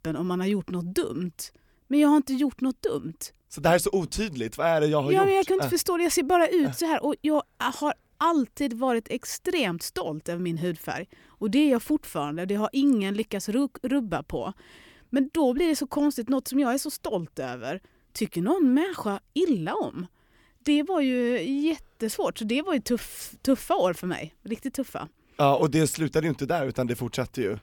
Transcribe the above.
om man har gjort något dumt. Men jag har inte gjort något dumt. Så det här är så otydligt? Vad är det jag, har ja, gjort? jag kan inte äh. förstå det. Jag ser bara ut så här. Och Jag har alltid varit extremt stolt över min hudfärg. Och Det är jag fortfarande. Det har ingen lyckats rubba på. Men då blir det så konstigt. något som jag är så stolt över tycker någon människa illa om. Det var ju jättesvårt, så det var ju tuff, tuffa år för mig. Riktigt tuffa. ja Och det slutade ju inte där utan det fortsatte ju.